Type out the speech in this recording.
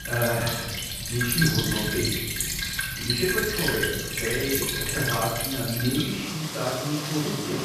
něčí hodnoty, když je to člověk, který se hlásí na nejvyšší státní pozici,